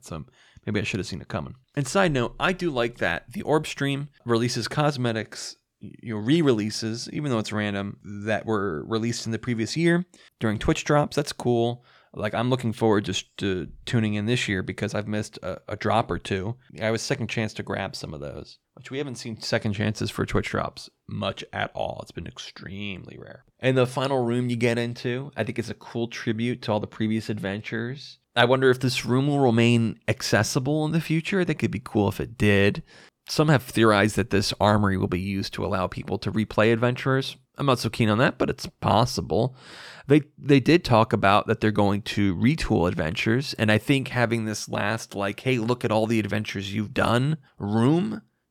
Some Maybe I should have seen it coming. And side note, I do like that the Orb Stream releases cosmetics, you know, re-releases, even though it's random, that were released in the previous year during Twitch drops. That's cool. Like I'm looking forward just to tuning in this year because I've missed a, a drop or two. I was second chance to grab some of those, which we haven't seen second chances for twitch drops much at all. It's been extremely rare. And the final room you get into, I think it's a cool tribute to all the previous adventures i wonder if this room will remain accessible in the future. that could be cool if it did. some have theorized that this armory will be used to allow people to replay adventurers. i'm not so keen on that, but it's possible. they they did talk about that they're going to retool adventures, and i think having this last, like, hey, look at all the adventures you've done room